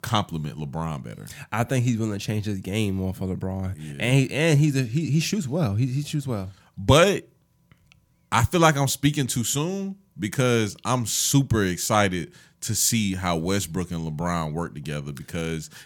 complement LeBron better. I think he's going to change his game more for LeBron, yeah. and he, and he's a, he, he shoots well. He, he shoots well, but I feel like I'm speaking too soon because I'm super excited to see how Westbrook and LeBron work together. Because